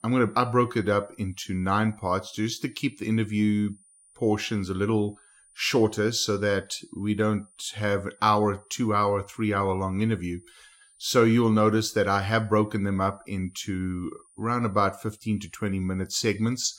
I'm going to, I broke it up into nine parts just to keep the interview portions a little shorter so that we don't have an hour, two hour, three hour long interview. So, you will notice that I have broken them up into around about 15 to 20 minute segments.